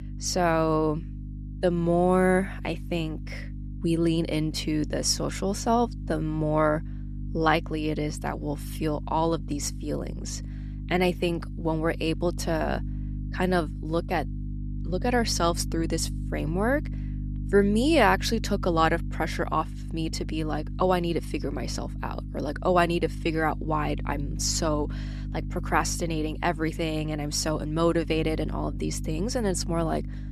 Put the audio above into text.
So, the more I think we lean into the social self, the more likely it is that we'll feel all of these feelings. And I think when we're able to kind of look at look at ourselves through this framework, for me it actually took a lot of pressure off of me to be like, oh, I need to figure myself out or like, oh, I need to figure out why I'm so like procrastinating everything and I'm so unmotivated and all of these things and it's more like,